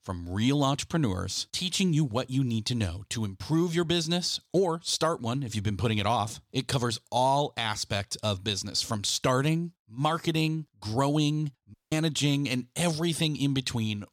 from real entrepreneurs teaching you what you need to know to improve your business or start one if you've been putting it off. It covers all aspects of business from starting. Marketing, growing, managing, and everything in between,